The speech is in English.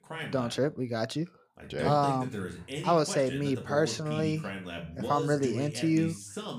Don't trip. We got you. Jay. Um I would say me personally, if I'm really into you.